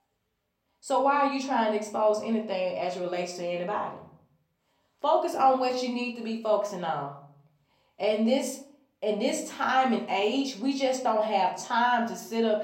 so why are you trying to expose anything as it relates to anybody? Focus on what you need to be focusing on and this in this time and age, we just don't have time to sit up